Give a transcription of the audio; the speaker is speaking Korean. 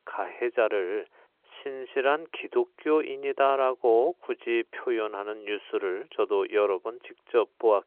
가해자를 신실한 기독교인이다 라고 굳이 표현하는 뉴스를 저도 여러 번 직접